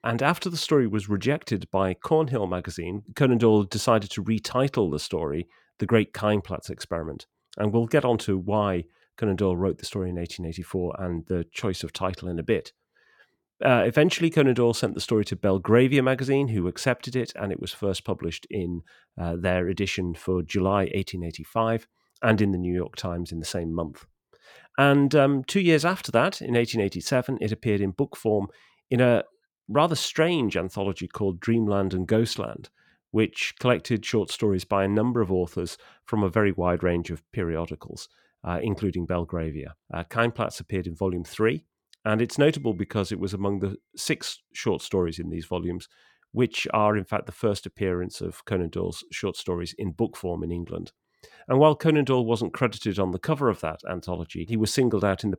And after the story was rejected by Cornhill magazine, Conan Doyle decided to retitle the story The Great Kineplatz Experiment. And we'll get on to why Conan Doyle wrote the story in 1884 and the choice of title in a bit. Uh, eventually, Conan Doyle sent the story to Belgravia magazine, who accepted it, and it was first published in uh, their edition for July 1885, and in the New York Times in the same month. And um, two years after that, in 1887, it appeared in book form in a rather strange anthology called Dreamland and Ghostland, which collected short stories by a number of authors from a very wide range of periodicals, uh, including Belgravia. Uh, Kindplatz appeared in volume three. And it's notable because it was among the six short stories in these volumes, which are in fact the first appearance of Conan Doyle's short stories in book form in England. And while Conan Doyle wasn't credited on the cover of that anthology, he was singled out in